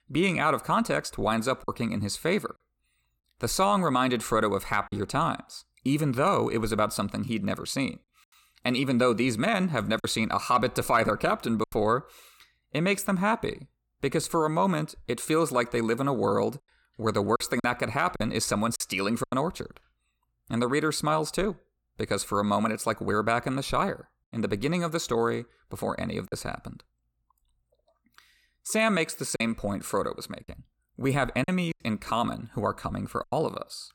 being out of context winds up working in his favor. The song reminded Frodo of happier times, even though it was about something he'd never seen. And even though these men have never seen a hobbit defy their captain before, it makes them happy, because for a moment it feels like they live in a world where the worst thing that could happen is someone stealing from an orchard. And the reader smiles too, because for a moment it's like we're back in the Shire, in the beginning of the story before any of this happened. Sam makes the same point Frodo was making. We have enemies in common who are coming for all of us.